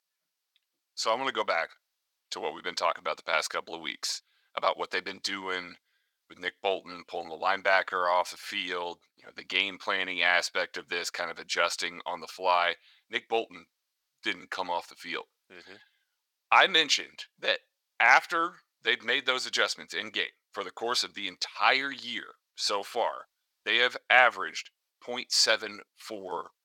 So I'm going to go back to what we've been talking about the past couple of weeks, about what they've been doing. With Nick Bolton pulling the linebacker off the field, you know, the game planning aspect of this kind of adjusting on the fly. Nick Bolton didn't come off the field. Mm-hmm. I mentioned that after they've made those adjustments in game for the course of the entire year so far, they have averaged 0.